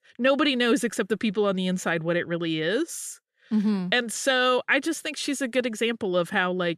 nobody knows except the people on the inside what it really is Mm-hmm. And so I just think she's a good example of how,